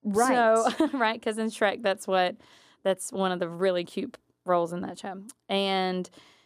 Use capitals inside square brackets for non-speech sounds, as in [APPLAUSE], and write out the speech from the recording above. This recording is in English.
right, So, [LAUGHS] right? Because in Shrek, that's what that's one of the really cute roles in that show. And